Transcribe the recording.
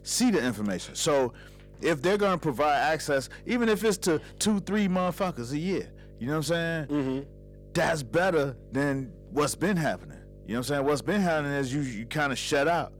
see the information. So if they're gonna provide access, even if it's to two, three motherfuckers a year, you know what I'm saying? Mm-hmm. That's better than what's been happening. You know what I'm saying? What's been happening is you, you kind of shut out,